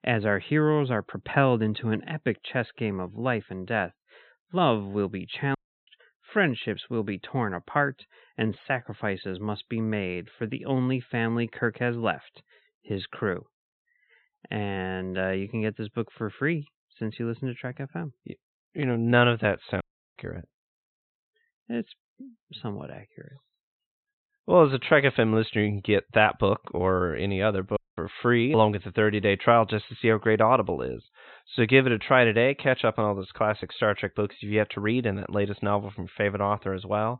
As our heroes are propelled into an epic chess game of life and death, love will be challenged, friendships will be torn apart, and sacrifices must be made for the only family Kirk has left his crew. And uh, you can get this book for free since you listen to Track FM. Yeah. You know, none of that sounds accurate. And it's somewhat accurate. Well, as a Trek FM listener, you can get that book or any other book for free along with the 30-day trial just to see how great Audible is. So give it a try today. Catch up on all those classic Star Trek books you've yet to read and that latest novel from your favorite author as well.